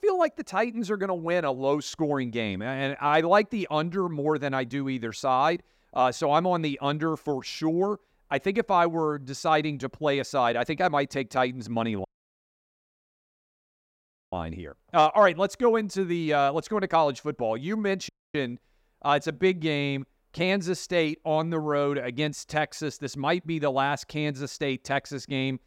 like the titans are going to win a low scoring game and i like the under more than i do either side uh, so i'm on the under for sure i think if i were deciding to play a side i think i might take titans money line here uh, all right let's go into the uh, let's go into college football you mentioned uh, it's a big game Kansas State on the road against Texas. this might be the last Kansas State Texas game